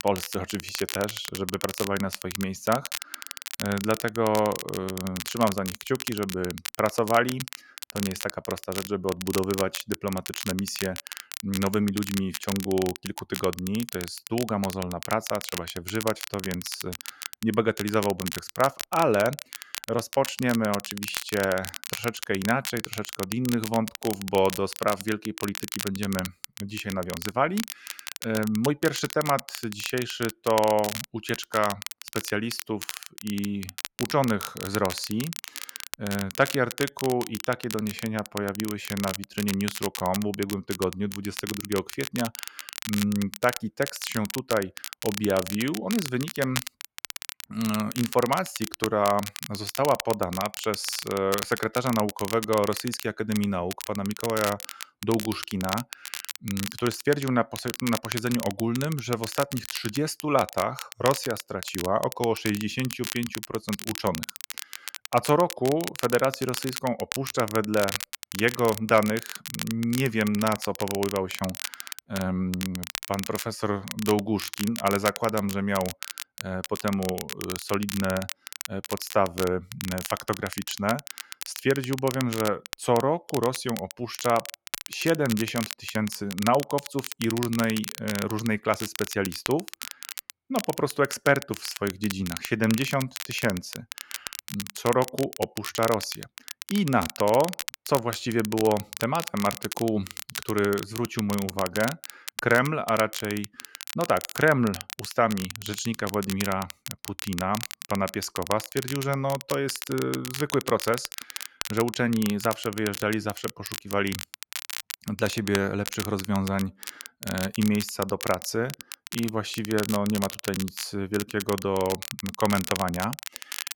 polscy, oczywiście, też żeby pracowali na swoich miejscach. Dlatego trzymam za nich kciuki, żeby pracowali. To nie jest taka prosta rzecz, żeby odbudowywać dyplomatyczne misje nowymi ludźmi w ciągu kilku tygodni. To jest długa, mozolna praca, trzeba się wżywać w to, więc nie bagatelizowałbym tych spraw, ale Rozpoczniemy oczywiście troszeczkę inaczej, troszeczkę od innych wątków, bo do spraw wielkiej polityki będziemy dzisiaj nawiązywali. Mój pierwszy temat dzisiejszy to ucieczka specjalistów i uczonych z Rosji. Taki artykuł i takie doniesienia pojawiły się na witrynie newsroom.com w ubiegłym tygodniu 22 kwietnia. Taki tekst się tutaj objawił. On jest wynikiem Informacji, która została podana przez sekretarza naukowego Rosyjskiej Akademii Nauk, pana Mikołaja Dołguszkina, który stwierdził na posiedzeniu ogólnym, że w ostatnich 30 latach Rosja straciła około 65% uczonych, a co roku Federację Rosyjską opuszcza wedle jego danych. Nie wiem na co powoływał się pan profesor Dołguszkin, ale zakładam, że miał po temu solidne podstawy faktograficzne stwierdził bowiem, że co roku Rosją opuszcza 70 tysięcy naukowców i różnej różnej klasy specjalistów, no po prostu ekspertów w swoich dziedzinach 70 tysięcy co roku opuszcza Rosję i na to co właściwie było tematem artykułu, który zwrócił moją uwagę, Kreml a raczej no tak, Kreml ustami rzecznika Władimira Putina, pana Pieskowa, stwierdził, że no to jest zwykły proces, że uczeni zawsze wyjeżdżali, zawsze poszukiwali dla siebie lepszych rozwiązań i miejsca do pracy, i właściwie no nie ma tutaj nic wielkiego do komentowania.